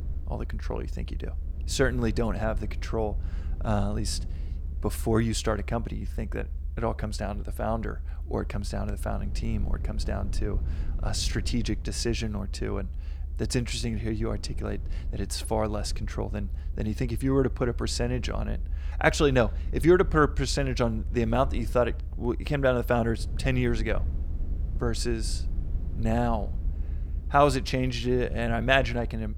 all the control you think you do you certainly don't have the control uh, at least before you start a company you think that it all comes down to the founder or it comes down to the founding team or it comes down to a strategic decision or two and that's interesting to hear you articulate that it's far less control than than you think. If you were to put a percentage on it, actually, no. If you were to put a percentage on the amount that you thought it, it came down to the founders ten years ago, versus now, how has it changed it? And I imagine I can, uh,